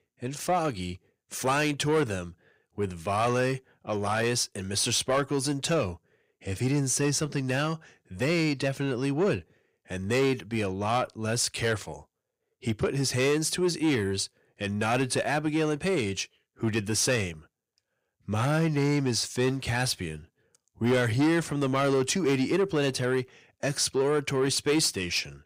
and Foggy flying toward them with Vale, Elias, and Mr. Sparkles in tow. If he didn't say something now, they definitely would, and they'd be a lot less careful. He put his hands to his ears and nodded to Abigail and Paige, who did the same. My name is Finn Caspian. We are here from the Marlow 280 Interplanetary Exploratory Space Station.